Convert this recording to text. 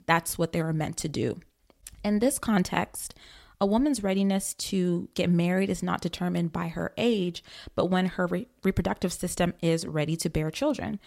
That's what they were meant to do. In this context, a woman's readiness to get married is not determined by her age but when her re- reproductive system is ready to bear children